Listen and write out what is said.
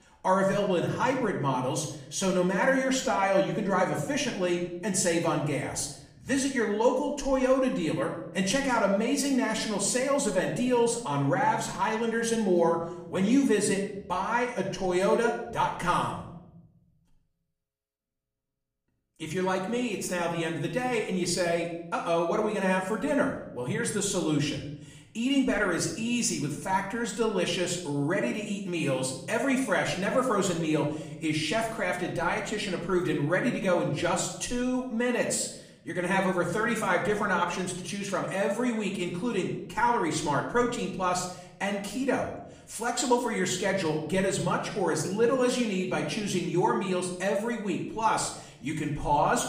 are available in hybrid models, so no matter your style, you can drive efficiently and save on gas. Visit your local Toyota dealer and check out amazing national sales event deals on RAVs, Highlanders, and more when you visit buyatoyota.com. If you're like me, it's now the end of the day and you say, Uh oh, what are we going to have for dinner? Well, here's the solution. Eating better is easy with Factors Delicious, ready to eat meals. Every fresh, never frozen meal is chef crafted, dietitian approved, and ready to go in just two minutes. You're going to have over 35 different options to choose from every week, including Calorie Smart, Protein Plus, and Keto. Flexible for your schedule, get as much or as little as you need by choosing your meals every week. Plus, you can pause